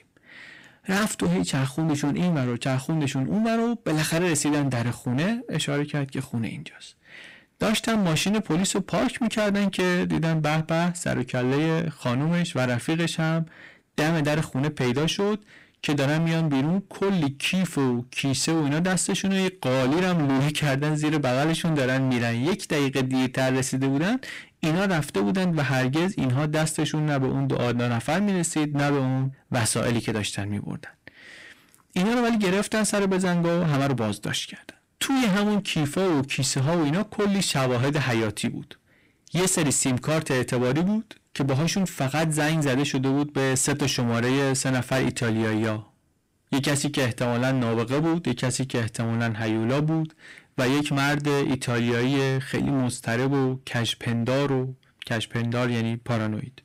رفت و هی چرخوندشون این و چرخوندشون اون و بالاخره رسیدن در خونه اشاره کرد که خونه اینجاست داشتن ماشین پلیس رو پارک میکردن که دیدن به به سر و کله خانومش و رفیقش هم دم در خونه پیدا شد که دارن میان بیرون کلی کیف و کیسه و اینا دستشون یه ای قالی رو هم لوله کردن زیر بغلشون دارن میرن یک دقیقه دیرتر رسیده بودن اینا رفته بودند و هرگز اینها دستشون نه به اون دو آدنا نفر میرسید نه به اون وسائلی که داشتن میبردن اینا رو ولی گرفتن سر به زنگا و همه رو بازداشت کردن توی همون کیفا و کیسه ها و اینا کلی شواهد حیاتی بود یه سری سیم کارت اعتباری بود که باهاشون فقط زنگ زده شده بود به سه تا شماره سه نفر ایتالیایی یا یه کسی که احتمالا نابغه بود یه کسی که احتمالا هیولا بود و یک مرد ایتالیایی خیلی مضطرب و کشپندار و کشپندار یعنی پارانوید